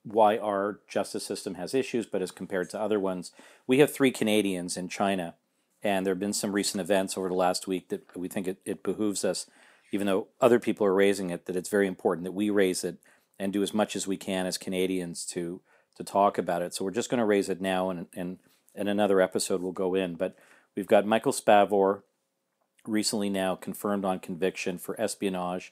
why our justice system has issues, but as compared to other ones, we have three Canadians in China, and there have been some recent events over the last week that we think it, it behooves us, even though other people are raising it, that it's very important that we raise it and do as much as we can as Canadians to to talk about it. So we're just going to raise it now, and and in another episode we'll go in. But we've got Michael Spavor. Recently, now confirmed on conviction for espionage